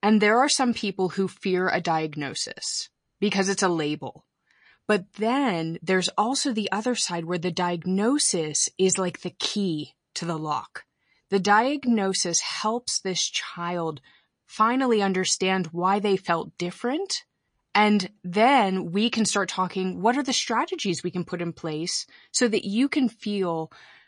and there are some people who fear a diagnosis because it's a label but then there's also the other side where the diagnosis is like the key to the lock the diagnosis helps this child finally understand why they felt different and then we can start talking what are the strategies we can put in place so that you can feel